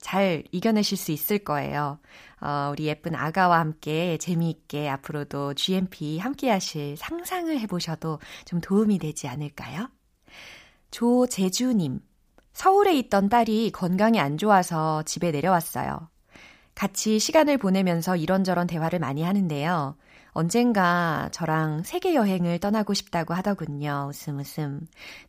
잘 이겨내실 수 있을 거예요. 어, 우리 예쁜 아가와 함께 재미있게 앞으로도 GMP 함께 하실 상상을 해 보셔도 좀 도움이 되지 않을까요? 조재주님 서울에 있던 딸이 건강이 안 좋아서 집에 내려왔어요. 같이 시간을 보내면서 이런저런 대화를 많이 하는데요. 언젠가 저랑 세계 여행을 떠나고 싶다고 하더군요. 웃음 웃음